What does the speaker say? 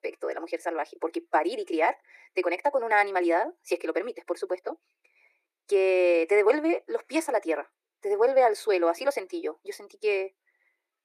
de la mujer salvaje, porque parir y criar te conecta con una animalidad, si es que lo permites, por supuesto que te devuelve los pies a la tierra, te devuelve al suelo, así lo sentí yo. Yo sentí que,